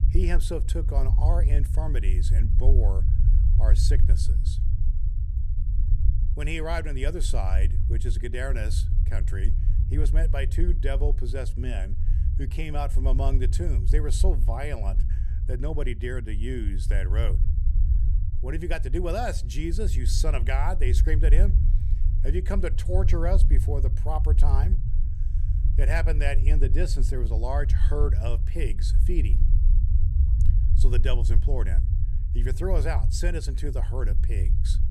He himself took on our infirmities and bore our sicknesses. When he arrived on the other side, which is a Gadarenes country, he was met by two devil-possessed men who came out from among the tombs. They were so violent that nobody dared to use that road. What have you got to do with us, Jesus, you son of God? They screamed at him. Have you come to torture us before the proper time? It happened that in the distance there was a large herd of pigs feeding. So the devils implored him, If you throw us out, send us into the herd of pigs.